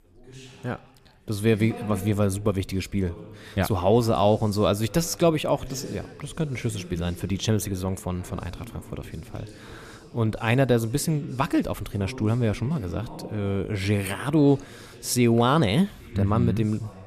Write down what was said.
Ja, das wäre wie, wir ein super wichtiges Spiel ja. zu Hause auch und so. Also ich, das ist glaube ich auch, das ja, das könnte ein schönes Spiel sein für die Champions League Saison von von Eintracht Frankfurt auf jeden Fall. Und einer, der so ein bisschen wackelt auf dem Trainerstuhl, haben wir ja schon mal gesagt, äh, Gerardo Seuane, der mhm. Mann mit dem